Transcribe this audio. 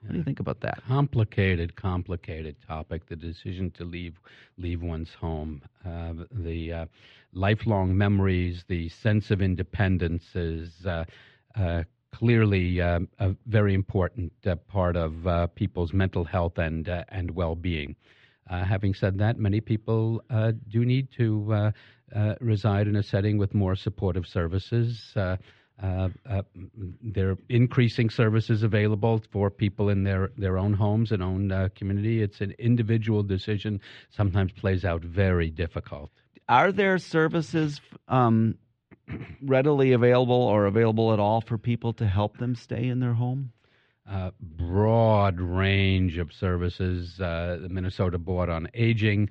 yeah, do you think about that? Complicated, complicated topic. The decision to leave leave one's home, uh, the uh, lifelong memories, the sense of independence is uh, uh, clearly uh, a very important uh, part of uh, people's mental health and uh, and well being. Uh, having said that, many people uh, do need to uh, uh, reside in a setting with more supportive services. Uh, uh, uh, there are increasing services available for people in their, their own homes and own uh, community. It's an individual decision, sometimes plays out very difficult. Are there services um, readily available or available at all for people to help them stay in their home? Uh, broad range of services. Uh, the Minnesota Board on Aging,